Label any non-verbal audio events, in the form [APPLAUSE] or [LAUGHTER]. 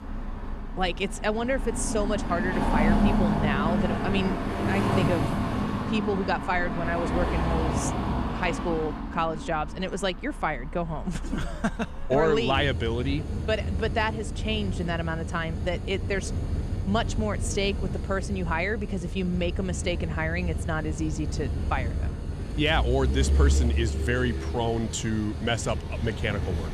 like it's i wonder if it's so much harder to fire people now than it, i mean i can think of people who got fired when i was working those high school college jobs and it was like you're fired go home [LAUGHS] [LAUGHS] or, or liability but but that has changed in that amount of time that it there's much more at stake with the person you hire because if you make a mistake in hiring it's not as easy to fire them yeah or this person is very prone to mess up mechanical